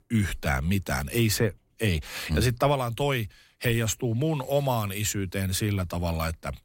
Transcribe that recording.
yhtään mitään. Ei se... Ei. Ja mm. sitten tavallaan toi heijastuu mun omaan isyyteen sillä tavalla, että